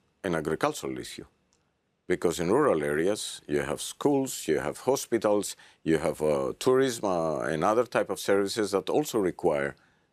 an agricultural issue. because in rural areas, you have schools, you have hospitals, you have uh, tourism uh, and other type of services that also require